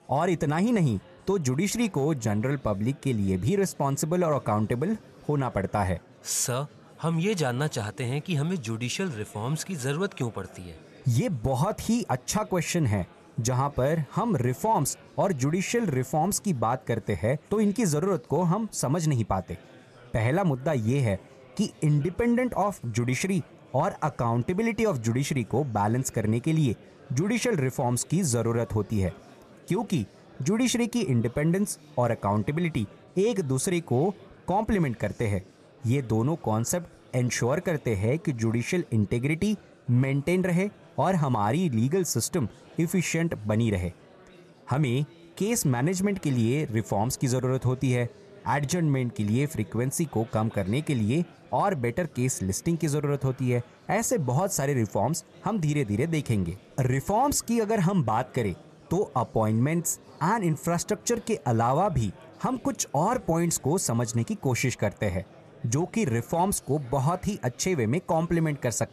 और इतना ही नहीं तो जुडिशरी को जनरल पब्लिक के लिए भी रिस्पॉन्सिबल और अकाउंटेबल होना पड़ता है स हम ये जानना चाहते हैं कि हमें जुडिशियल रिफॉर्म्स की जरूरत क्यों पड़ती है ये बहुत ही अच्छा क्वेश्चन है जहां पर हम रिफॉर्म्स और जुडिशियल रिफॉर्म्स की बात करते हैं तो इनकी जरूरत को हम समझ नहीं पाते पहला मुद्दा यह है कि इंडिपेंडेंट ऑफ जुडिशरी और अकाउंटेबिलिटी ऑफ जुडिशरी को बैलेंस करने के लिए जुडिशियल रिफॉर्म्स की जरूरत होती है क्योंकि जुडिशरी की इंडिपेंडेंस और अकाउंटेबिलिटी एक दूसरे को कॉम्प्लीमेंट करते हैं ये दोनों कॉन्सेप्ट एंश्योर करते हैं कि जुडिशियल इंटेग्रिटी मेंटेन रहे और हमारी लीगल सिस्टम इफिशियंट बनी रहे हमें केस मैनेजमेंट के लिए रिफॉर्म्स की जरूरत होती है एडजमेंट के लिए फ्रीक्वेंसी को कम करने के लिए और बेटर केस लिस्टिंग की जरूरत होती है ऐसे बहुत सारे रिफॉर्म्स हम धीरे धीरे देखेंगे रिफॉर्म्स की अगर हम बात करें तो अपॉइंटमेंट्स एंड इंफ्रास्ट्रक्चर के अलावा भी हम कुछ और पॉइंट्स को समझने की कोशिश करते हैं जो कि रिफॉर्म्स को बहुत ही अच्छे वे में कॉम्प्लीमेंट कर